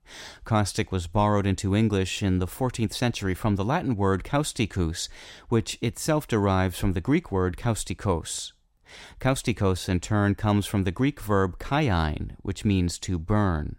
Caustic was borrowed into English in the 14th century from the Latin word causticus, which itself derives from the Greek word caustikos. Caustikos, in turn, comes from the Greek verb kaiin, which means to burn.